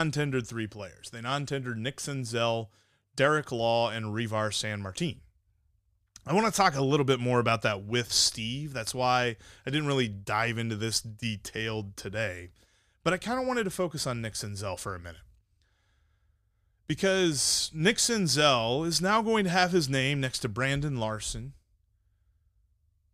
three players. they non-tendered nixon, zell, derek law, and revar san martin. I want to talk a little bit more about that with Steve. That's why I didn't really dive into this detailed today. But I kind of wanted to focus on Nixon Zell for a minute. Because Nixon Zell is now going to have his name next to Brandon Larson.